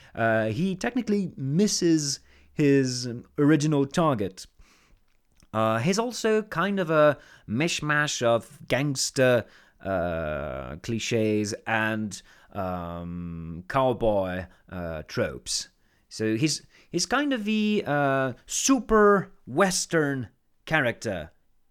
uh, he technically misses his original target. Uh, he's also kind of a mishmash of gangster uh, cliches and um, cowboy uh, tropes. So he's. Is kind of the uh, super Western character